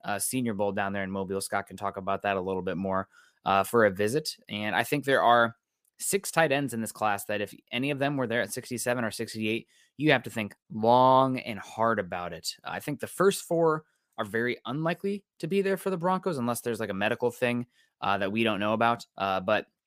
uh, senior bowl down there in Mobile. Scott can talk about that a little bit more uh, for a visit. And I think there are six tight ends in this class that if any of them were there at 67 or 68, you have to think long and hard about it. I think the first four are very unlikely to be there for the Broncos unless there's like a medical thing uh, that we don't know about. Uh, but